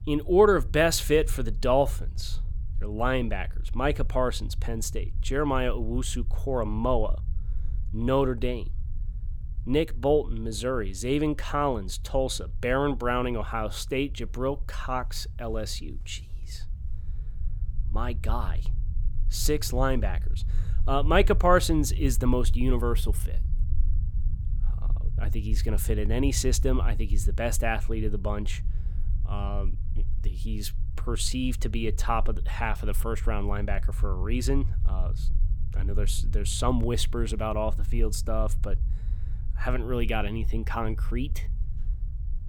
in order of best fit for the dolphins they're linebackers micah parsons penn state jeremiah Owusu-Koromoa. Notre Dame, Nick Bolton, Missouri, Zavin Collins, Tulsa, Baron Browning, Ohio State, Jabril Cox, LSU. Jeez. My guy. Six linebackers. Uh, Micah Parsons is the most universal fit. Uh, I think he's going to fit in any system. I think he's the best athlete of the bunch. Uh, he's perceived to be a top of the, half of the first round linebacker for a reason. Uh, I know there's, there's some whispers about off the field stuff, but I haven't really got anything concrete